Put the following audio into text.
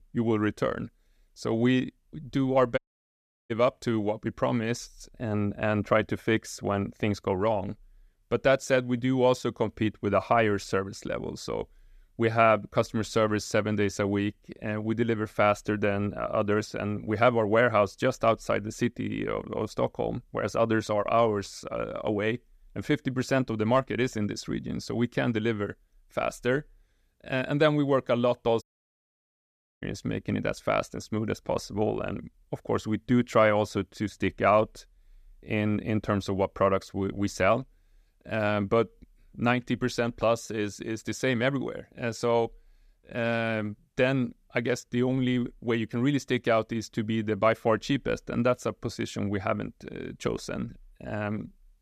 you will return. So we. We do our best live up to what we promised, and and try to fix when things go wrong. But that said, we do also compete with a higher service level. So we have customer service seven days a week, and we deliver faster than others. And we have our warehouse just outside the city of, of Stockholm, whereas others are hours uh, away. And fifty percent of the market is in this region, so we can deliver faster. And then we work a lot also experience, making it as fast and smooth as possible. And of course, we do try also to stick out in, in terms of what products we, we sell. Um, but 90% plus is, is the same everywhere. And so um, then I guess the only way you can really stick out is to be the by far cheapest. And that's a position we haven't uh, chosen. Um,